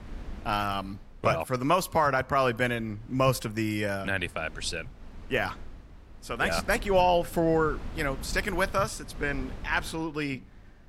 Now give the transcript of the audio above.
um, but well, for the most part, I'd probably been in most of the ninety-five uh, percent. Yeah. So, thanks, yeah. thank you all for you know sticking with us. It's been absolutely